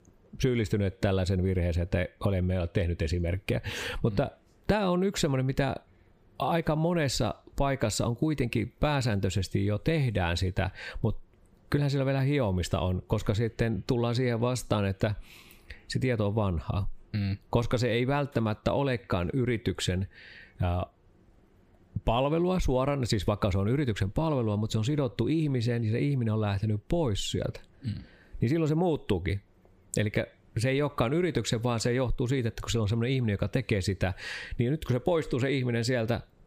syyllistyneet tällaisen virheeseen, että olemme tehnyt esimerkkejä. Mutta mm. tämä on yksi sellainen, mitä aika monessa paikassa on kuitenkin pääsääntöisesti jo tehdään sitä, mutta kyllähän siellä vielä hiomista on, koska sitten tullaan siihen vastaan, että se tieto on vanhaa, mm. koska se ei välttämättä olekaan yrityksen. Palvelua suoraan, siis vaikka se on yrityksen palvelua, mutta se on sidottu ihmiseen, niin se ihminen on lähtenyt pois sieltä. Mm. Niin silloin se muuttuukin. Eli se ei olekaan yrityksen, vaan se johtuu siitä, että kun se on sellainen ihminen, joka tekee sitä, niin nyt kun se poistuu se ihminen sieltä,